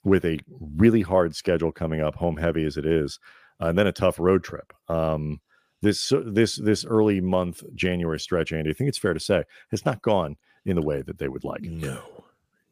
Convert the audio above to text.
with a really hard schedule coming up home heavy as it is uh, and then a tough road trip um this this this early month january stretch Andy. I think it's fair to say it's not gone in the way that they would like. It. No.